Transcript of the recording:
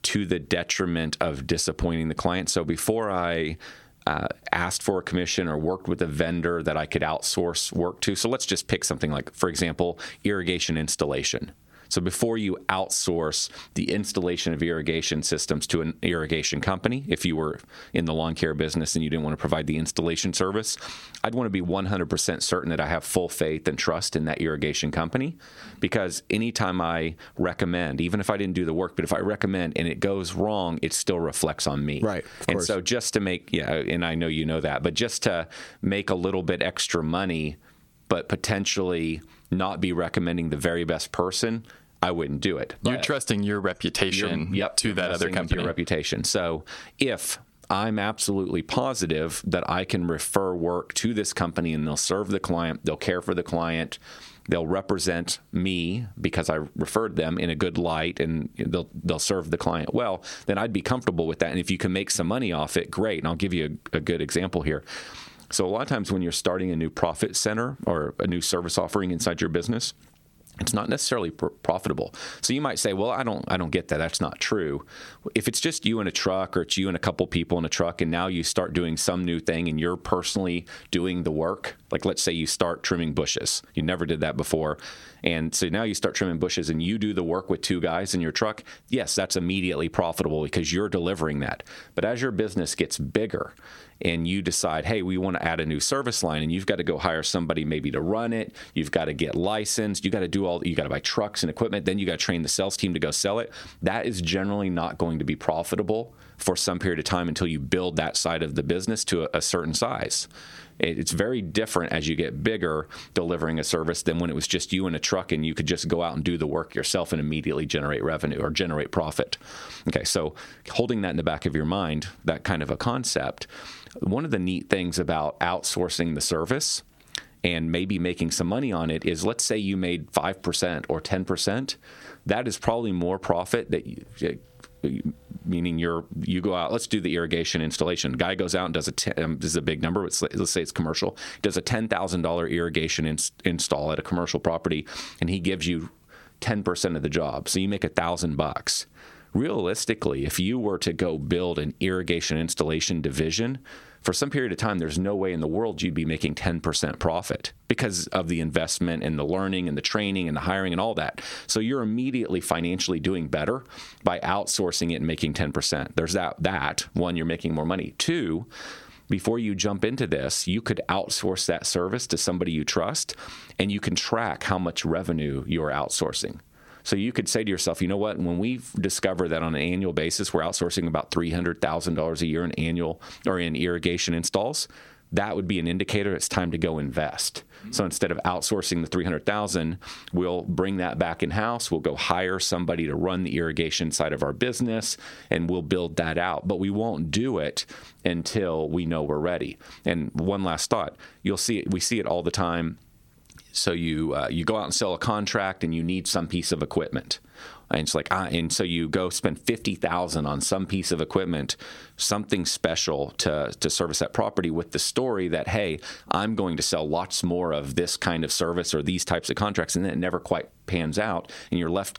to the detriment of disappointing the client. So, before I uh, asked for a commission or worked with a vendor that I could outsource work to, so let's just pick something like, for example, irrigation installation. So, before you outsource the installation of irrigation systems to an irrigation company, if you were in the lawn care business and you didn't want to provide the installation service, i'd want to be 100% certain that i have full faith and trust in that irrigation company because anytime i recommend even if i didn't do the work but if i recommend and it goes wrong it still reflects on me right of and so just to make yeah and i know you know that but just to make a little bit extra money but potentially not be recommending the very best person i wouldn't do it but you're trusting your reputation your, to, yep, to your that, that other company your reputation so if I'm absolutely positive that I can refer work to this company, and they'll serve the client. They'll care for the client. They'll represent me because I referred them in a good light, and they'll they'll serve the client well. Then I'd be comfortable with that. And if you can make some money off it, great. And I'll give you a, a good example here. So a lot of times, when you're starting a new profit center or a new service offering inside your business, it's not necessarily pr- profitable. So you might say, "Well, I don't, I don't get that." That's not true. If it's just you in a truck or it's you and a couple people in a truck, and now you start doing some new thing and you're personally doing the work, like let's say you start trimming bushes, you never did that before. And so now you start trimming bushes and you do the work with two guys in your truck, yes, that's immediately profitable because you're delivering that. But as your business gets bigger, and you decide, hey, we want to add a new service line, and you've got to go hire somebody maybe to run it. You've got to get licensed. You got to do all. You got to buy trucks and equipment. Then you got to train the sales team to go sell it. That is generally not going to be profitable for some period of time until you build that side of the business to a, a certain size. It's very different as you get bigger, delivering a service than when it was just you and a truck and you could just go out and do the work yourself and immediately generate revenue or generate profit. Okay, so holding that in the back of your mind, that kind of a concept. One of the neat things about outsourcing the service and maybe making some money on it is, let's say you made five percent or ten percent. That is probably more profit. That you, meaning you're you go out. Let's do the irrigation installation. Guy goes out and does a. This is a big number. Let's say it's commercial. Does a ten thousand dollar irrigation in, install at a commercial property, and he gives you ten percent of the job. So you make a thousand bucks. Realistically, if you were to go build an irrigation installation division. For some period of time, there's no way in the world you'd be making 10% profit because of the investment and the learning and the training and the hiring and all that. So you're immediately financially doing better by outsourcing it and making 10%. There's that that one, you're making more money. Two, before you jump into this, you could outsource that service to somebody you trust and you can track how much revenue you're outsourcing. So, you could say to yourself, you know what? When we discover that on an annual basis, we're outsourcing about $300,000 a year in annual or in irrigation installs, that would be an indicator it's time to go invest. Mm -hmm. So, instead of outsourcing the $300,000, we'll bring that back in house, we'll go hire somebody to run the irrigation side of our business, and we'll build that out. But we won't do it until we know we're ready. And one last thought you'll see it, we see it all the time. So you uh, you go out and sell a contract and you need some piece of equipment. And it's like, ah, and so you go spend 50,000 on some piece of equipment, something special to, to service that property with the story that, hey, I'm going to sell lots more of this kind of service or these types of contracts, and then it never quite pans out and you're left